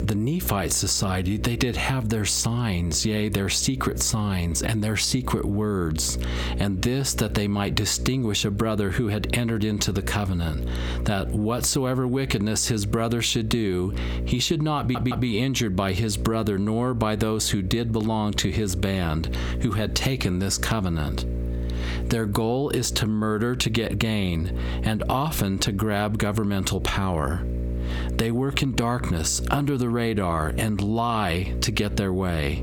the Nephite society they did have their signs, yea, their secret signs and their secret words, and this that they might distinguish a brother who had entered into the covenant. That whatsoever wickedness his brother should do, he should not be injured by his brother nor by those who did belong to his band, who had taken this covenant. Their goal is to murder to get gain, and often to grab governmental power. They work in darkness, under the radar, and lie to get their way.